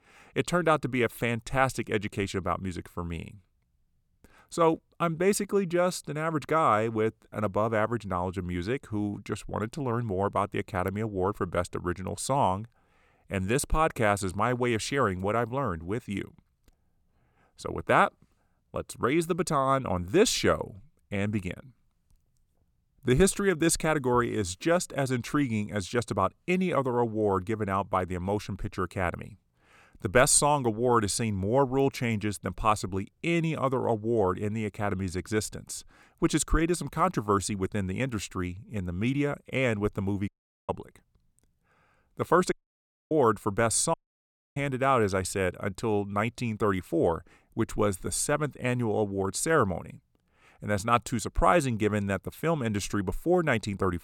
It turned out to be a fantastic education about music for me. So, I'm basically just an average guy with an above average knowledge of music who just wanted to learn more about the Academy Award for Best Original Song, and this podcast is my way of sharing what I've learned with you. So, with that, let's raise the baton on this show and begin. The history of this category is just as intriguing as just about any other award given out by the Motion Picture Academy the best song award has seen more rule changes than possibly any other award in the academy's existence which has created some controversy within the industry in the media and with the movie-going public the first academy award for best song handed out as i said until 1934 which was the seventh annual award ceremony and that's not too surprising given that the film industry before